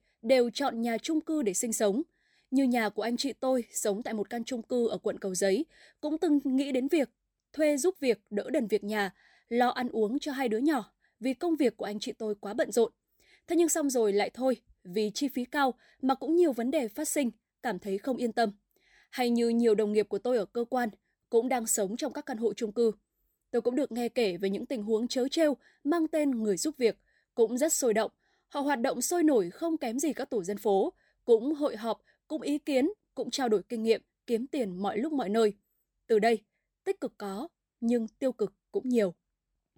đều chọn nhà trung cư để sinh sống như nhà của anh chị tôi sống tại một căn trung cư ở quận cầu giấy cũng từng nghĩ đến việc thuê giúp việc đỡ đần việc nhà lo ăn uống cho hai đứa nhỏ vì công việc của anh chị tôi quá bận rộn thế nhưng xong rồi lại thôi vì chi phí cao mà cũng nhiều vấn đề phát sinh cảm thấy không yên tâm hay như nhiều đồng nghiệp của tôi ở cơ quan cũng đang sống trong các căn hộ trung cư tôi cũng được nghe kể về những tình huống trớ trêu mang tên người giúp việc cũng rất sôi động Họ hoạt động sôi nổi không kém gì các tổ dân phố, cũng hội họp, cũng ý kiến, cũng trao đổi kinh nghiệm, kiếm tiền mọi lúc mọi nơi. Từ đây, tích cực có, nhưng tiêu cực cũng nhiều.